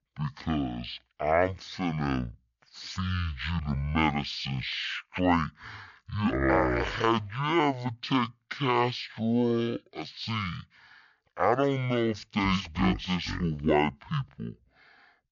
because I'm finna feed you the medicine straight. You uh, I, had you ever take castor oil? see. I don't know if they disgusting. did this with white people,